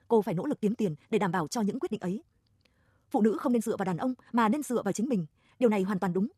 cô phải nỗ lực kiếm tiền để đảm bảo cho những quyết định ấy phụ nữ không nên dựa vào đàn ông mà nên dựa vào chính mình điều này hoàn toàn đúng